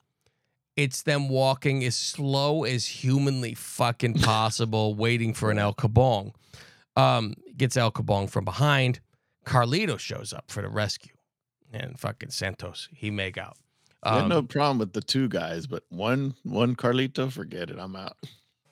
It's them walking as slow as humanly fucking possible, waiting for an El Cabong. Um, gets El Cabong from behind. Carlito shows up for the rescue, and fucking Santos, he make um, out. no problem with the two guys, but one, one Carlito, forget it, I'm out.